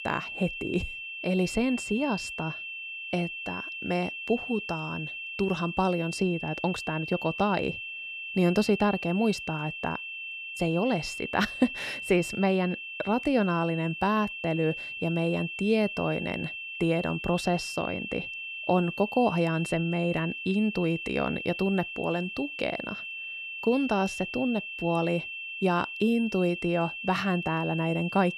heti. Eli sen sijasta, että me puhutaan turhan paljon siitä, että onko tämä nyt joko tai, niin on tosi tärkeää muistaa, että se ei ole sitä. Siis meidän Rationaalinen päättely ja meidän tietoinen tiedon prosessointi on koko ajan sen meidän intuition ja tunnepuolen tukena, kun taas se tunnepuoli ja intuitio vähän täällä näiden